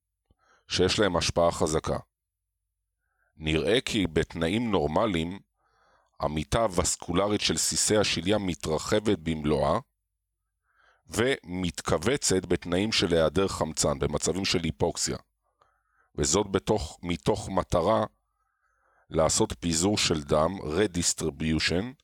שיש להם השפעה חזקה. נראה כי בתנאים נורמליים המיטה הווסקולרית של סיסי השליה מתרחבת במלואה ומתכווצת בתנאים של היעדר חמצן במצבים של איפוקסיה וזאת בתוך, מתוך מטרה לעשות פיזור של דם, Red